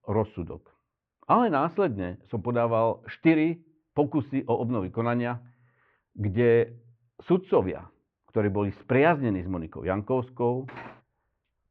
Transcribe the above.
rozsudok. Ale následne som podával štyri pokusy o obnovy konania, kde sudcovia, ktorí boli spriaznení s Monikou Jankovskou,